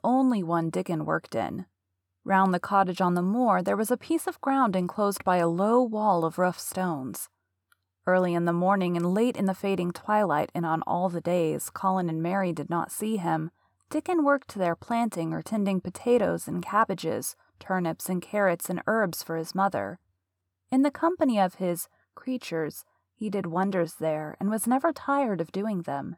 only one Dickon worked in. Round the cottage on the moor, there was a piece of ground enclosed by a low wall of rough stones. Early in the morning and late in the fading twilight, and on all the days Colin and Mary did not see him, Dickon worked there planting or tending potatoes and cabbages, turnips and carrots and herbs for his mother. In the company of his creatures, he did wonders there and was never tired of doing them,